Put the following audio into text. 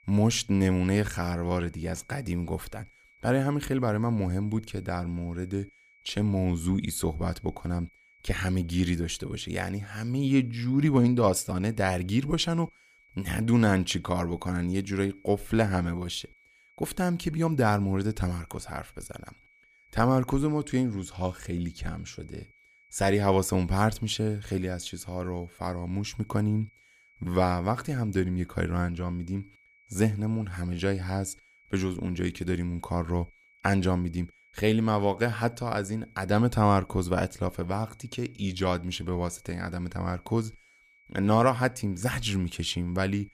مشت نمونه خروار دیگه از قدیم گفتن برای همین خیلی برای من مهم بود که در مورد چه موضوعی صحبت بکنم که همه گیری داشته باشه یعنی همه یه جوری با این داستانه درگیر باشن و ندونن چی کار بکنن یه جورایی قفل همه باشه گفتم که بیام در مورد تمرکز حرف بزنم تمرکز ما توی این روزها خیلی کم شده سری حواسمون پرت میشه خیلی از چیزها رو فراموش میکنیم و وقتی هم داریم یه کاری رو انجام میدیم ذهنمون همه جایی هست به جز اون جایی که داریم اون کار رو انجام میدیم خیلی مواقع حتی از این عدم تمرکز و اطلاف وقتی که ایجاد میشه به واسطه این عدم تمرکز ناراحتیم زجر میکشیم ولی